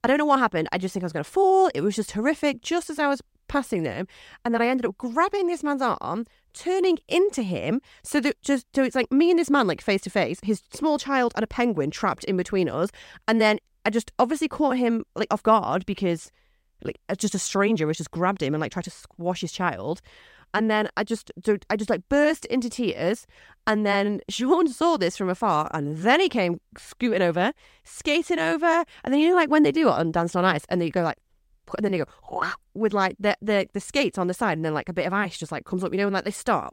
I don't know what happened. I just think I was going to fall. It was just horrific. Just as I was passing them, and then I ended up grabbing this man's arm, turning into him. So that just so it's like me and this man like face to face. His small child and a penguin trapped in between us. And then I just obviously caught him like off guard because like just a stranger was just grabbed him and like tried to squash his child. And then I just, so I just like burst into tears, and then Sean saw this from afar, and then he came scooting over, skating over, and then you know, like when they do it on dance on ice, and they go like, and then they go with like the, the the skates on the side, and then like a bit of ice just like comes up. You know, and like they